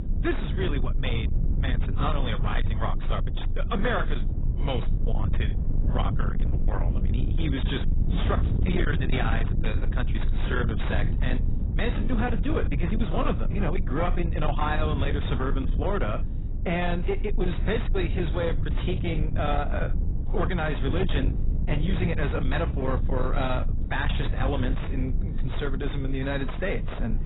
this is really what made Manson not only a rising rock star, but just America's most wanted rocker in the world. I mean, he, he was just struck fear into the eyes of the, the country's conservative sect. And Manson knew how to do it because he was one of them. You know, he grew up in, in Ohio and later suburban Florida. And it, it was basically his way of critiquing uh, organized religion and using it as a metaphor for uh, fascist elements in conservatism in the United States. And